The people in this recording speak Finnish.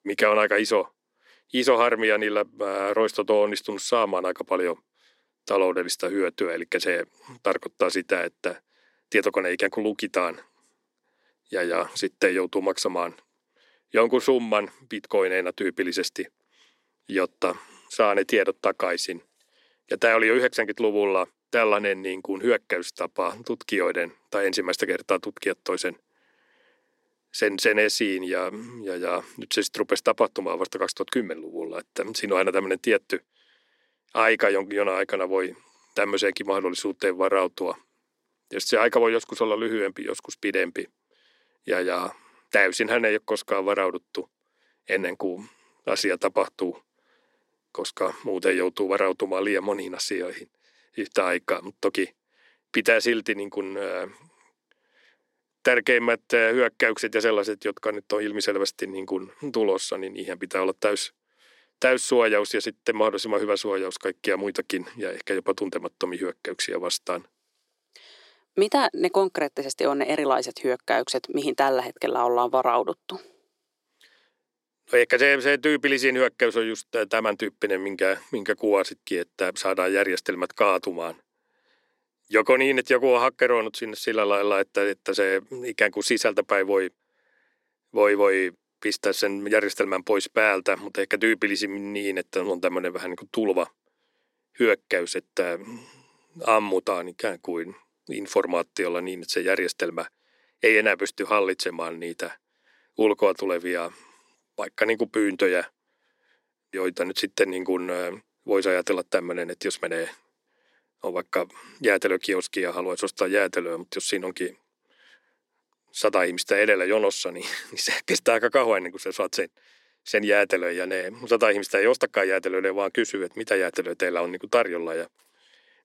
mikä on aika iso, iso harmi, ja niillä roistot on onnistunut saamaan aika paljon taloudellista hyötyä, eli se tarkoittaa sitä, että tietokone ikään kuin lukitaan ja, ja sitten joutuu maksamaan jonkun summan bitcoineina tyypillisesti, jotta saa ne tiedot takaisin. Ja tämä oli jo 90-luvulla tällainen niin kuin hyökkäystapa tutkijoiden tai ensimmäistä kertaa tutkijat toisen sen, sen esiin ja, ja, ja, nyt se sitten rupesi tapahtumaan vasta 2010-luvulla, että siinä on aina tämmöinen tietty aika, jona aikana voi tämmöiseenkin mahdollisuuteen varautua – Tietysti se aika voi joskus olla lyhyempi, joskus pidempi. Ja, ja täysin hän ei ole koskaan varauduttu ennen kuin asia tapahtuu, koska muuten joutuu varautumaan liian moniin asioihin yhtä aikaa. Mutta toki pitää silti niin kun, ää, tärkeimmät hyökkäykset ja sellaiset, jotka nyt on ilmiselvästi niin tulossa, niin niihän pitää olla täys täyssuojaus ja sitten mahdollisimman hyvä suojaus kaikkia muitakin ja ehkä jopa tuntemattomia hyökkäyksiä vastaan. Mitä ne konkreettisesti on ne erilaiset hyökkäykset, mihin tällä hetkellä ollaan varauduttu? No ehkä se, se tyypillisin hyökkäys on just tämän tyyppinen, minkä, minkä kuvasitkin, että saadaan järjestelmät kaatumaan. Joko niin, että joku on hakkeroinut sinne sillä lailla, että, että se ikään kuin sisältäpäin voi, voi, voi pistää sen järjestelmän pois päältä, mutta ehkä tyypillisimmin niin, että on tämmöinen vähän niin tulva hyökkäys, että ammutaan ikään kuin informaatiolla niin, että se järjestelmä ei enää pysty hallitsemaan niitä ulkoa tulevia vaikka niin kuin pyyntöjä, joita nyt sitten niin kuin voisi ajatella tämmöinen, että jos menee on vaikka jäätelökioski ja haluaisi ostaa jäätelöä, mutta jos siinä onkin sata ihmistä edellä jonossa, niin, niin se kestää aika kauan ennen niin kuin sä saat sen, sen jäätelön, Ja ne sata ihmistä ei ostakaan jäätelöä, ne vaan kysyy, että mitä jäätelöä teillä on niin kuin tarjolla. Ja